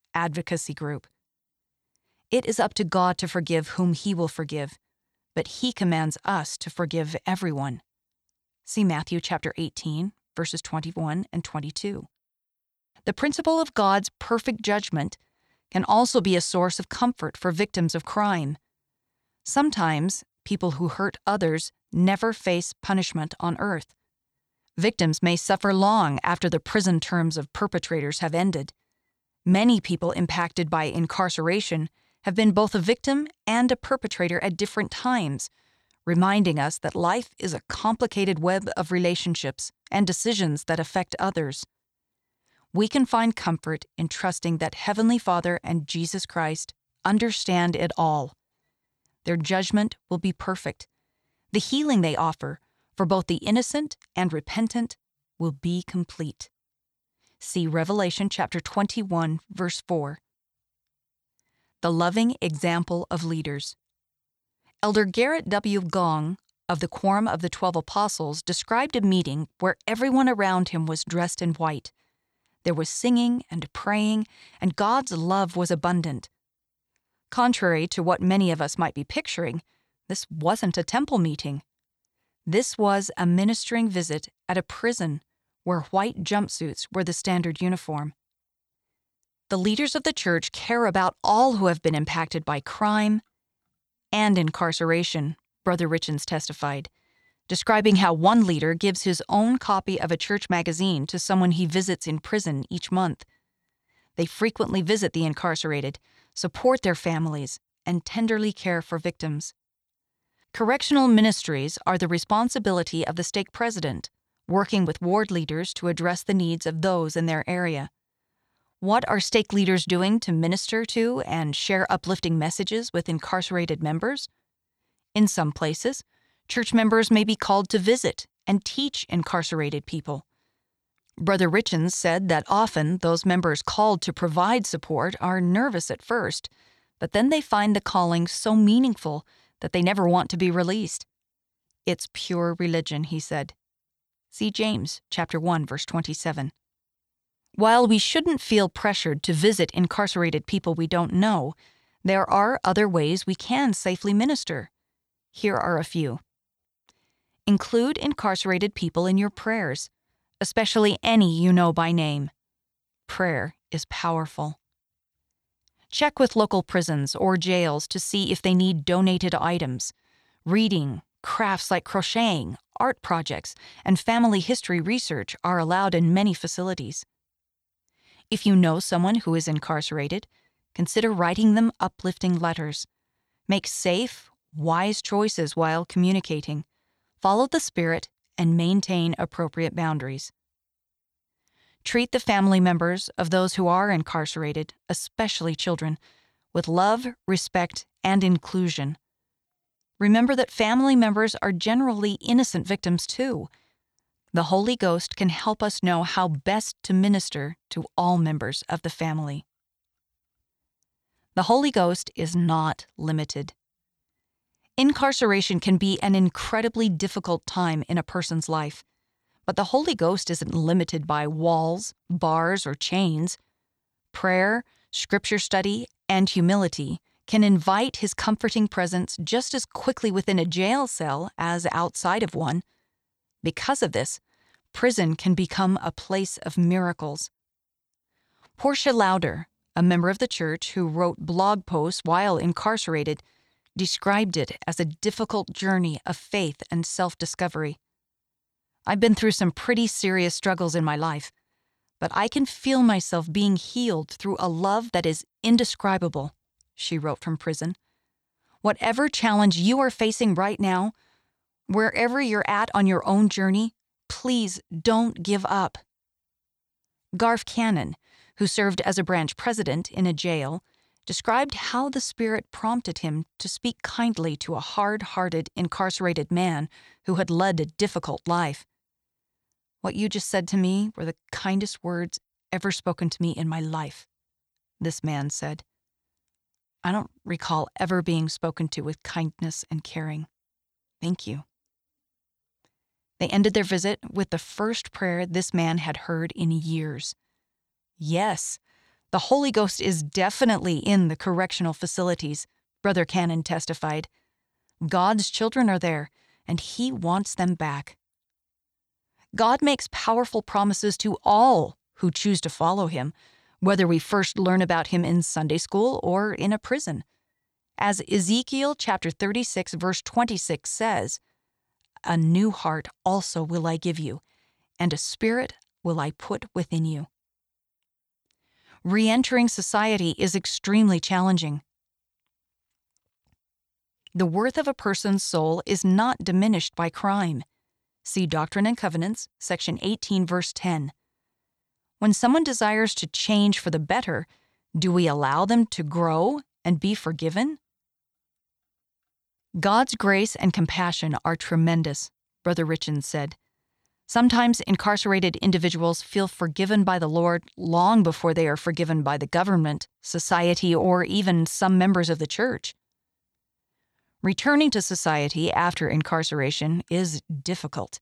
advocacy group. It is up to God to forgive whom he will forgive, but he commands us to forgive everyone. See Matthew chapter 18, verses 21 and 22. The principle of God's perfect judgment can also be a source of comfort for victims of crime. Sometimes, people who hurt others never face punishment on earth. Victims may suffer long after the prison terms of perpetrators have ended. Many people impacted by incarceration have been both a victim and a perpetrator at different times, reminding us that life is a complicated web of relationships and decisions that affect others we can find comfort in trusting that heavenly father and jesus christ understand it all their judgment will be perfect the healing they offer for both the innocent and repentant will be complete see revelation chapter twenty one verse four. the loving example of leaders elder garrett w gong of the quorum of the twelve apostles described a meeting where everyone around him was dressed in white. There was singing and praying, and God's love was abundant. Contrary to what many of us might be picturing, this wasn't a temple meeting. This was a ministering visit at a prison where white jumpsuits were the standard uniform. The leaders of the church care about all who have been impacted by crime and incarceration, Brother Richens testified. Describing how one leader gives his own copy of a church magazine to someone he visits in prison each month. They frequently visit the incarcerated, support their families, and tenderly care for victims. Correctional ministries are the responsibility of the stake president, working with ward leaders to address the needs of those in their area. What are stake leaders doing to minister to and share uplifting messages with incarcerated members? In some places, Church members may be called to visit and teach incarcerated people. Brother Richens said that often those members called to provide support are nervous at first, but then they find the calling so meaningful that they never want to be released. It's pure religion, he said. See James chapter one verse twenty-seven. While we shouldn't feel pressured to visit incarcerated people we don't know, there are other ways we can safely minister. Here are a few. Include incarcerated people in your prayers, especially any you know by name. Prayer is powerful. Check with local prisons or jails to see if they need donated items. Reading, crafts like crocheting, art projects, and family history research are allowed in many facilities. If you know someone who is incarcerated, consider writing them uplifting letters. Make safe, wise choices while communicating. Follow the Spirit and maintain appropriate boundaries. Treat the family members of those who are incarcerated, especially children, with love, respect, and inclusion. Remember that family members are generally innocent victims, too. The Holy Ghost can help us know how best to minister to all members of the family. The Holy Ghost is not limited. Incarceration can be an incredibly difficult time in a person's life, but the Holy Ghost isn't limited by walls, bars, or chains. Prayer, scripture study, and humility can invite His comforting presence just as quickly within a jail cell as outside of one. Because of this, prison can become a place of miracles. Portia Lauder, a member of the church who wrote blog posts while incarcerated, Described it as a difficult journey of faith and self discovery. I've been through some pretty serious struggles in my life, but I can feel myself being healed through a love that is indescribable, she wrote from prison. Whatever challenge you are facing right now, wherever you're at on your own journey, please don't give up. Garf Cannon, who served as a branch president in a jail, Described how the Spirit prompted him to speak kindly to a hard hearted, incarcerated man who had led a difficult life. What you just said to me were the kindest words ever spoken to me in my life, this man said. I don't recall ever being spoken to with kindness and caring. Thank you. They ended their visit with the first prayer this man had heard in years Yes. The Holy Ghost is definitely in the correctional facilities, brother Cannon testified. God's children are there and he wants them back. God makes powerful promises to all who choose to follow him, whether we first learn about him in Sunday school or in a prison. As Ezekiel chapter 36 verse 26 says, a new heart also will I give you, and a spirit will I put within you. Re entering society is extremely challenging. The worth of a person's soul is not diminished by crime. See Doctrine and Covenants, section eighteen, verse ten. When someone desires to change for the better, do we allow them to grow and be forgiven? God's grace and compassion are tremendous, Brother Richard said. Sometimes incarcerated individuals feel forgiven by the Lord long before they are forgiven by the government, society, or even some members of the church. Returning to society after incarceration is difficult.